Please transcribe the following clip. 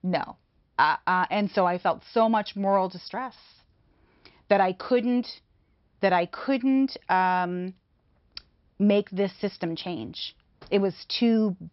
no. Uh, uh, and so I felt so much moral distress that I couldn't. That I couldn't um, make this system change. It was too